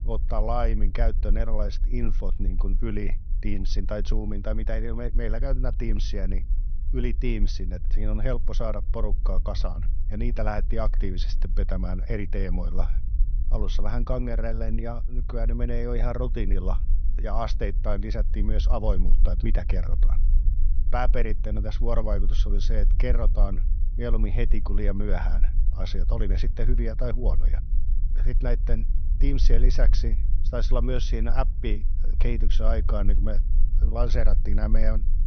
ottaa laimin käyttöön erilaiset infot niin kuin yli Teamsin tai Zoomin tai mitä meillä käytetään Teamsia, niin yli Teamsin, että siinä on helppo saada porukkaa kasaan. Ja niitä lähdettiin aktiivisesti petämään eri teemoilla. Alussa vähän kangerellen ja nykyään ne menee jo ihan rutiinilla ja asteittain lisättiin myös avoimuutta, että mitä kerrotaan. Pääperitteenä tässä vuorovaikutus oli se, että kerrotaan mieluummin heti kuin liian myöhään asiat, oli ne sitten hyviä tai huonoja. Sitten näiden Teamsien lisäksi, se taisi olla myös siinä appikehityksen aikaan, niin kun me lanseerattiin nämä meidän